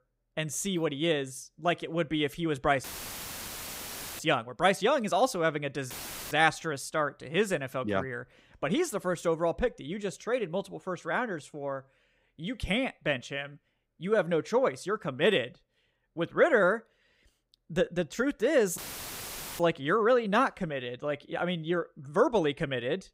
and see what he is, like it would be if he was Bryce Young, where Bryce Young is also having a disastrous start to his NFL yeah. career. But he's the first overall pick that you just traded multiple first rounders for. You can't bench him. You have no choice. You're committed. With Ritter, the, the truth is, like, you're really not committed. Like, I mean, you're verbally committed